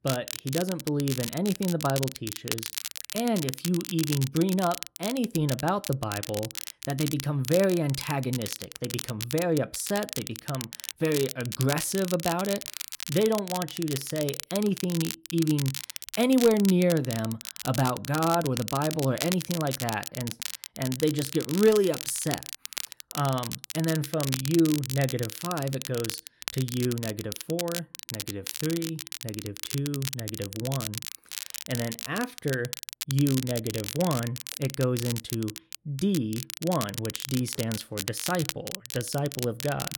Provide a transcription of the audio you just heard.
but he doesn't believe in anything the bible teaches and if you even bring up anything about the Bible, that they become very antagonistic. They become very upset. They become very aggressive about it. They don't want you to say anything, even anywhere near them, about God or the Bible or anything like that. And and they just get really upset. Um, and then from U negative five, it goes to U negative four, negative three, negative two, negative one. And then after. U negative one, it goes into D one, which D stands for disciple, disciple of God.